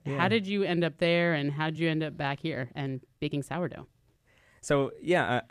how did you end up there and how'd you end up back here and baking sourdough? So, yeah, I,